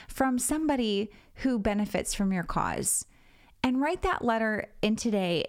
from somebody who benefits from your cause and write that letter in today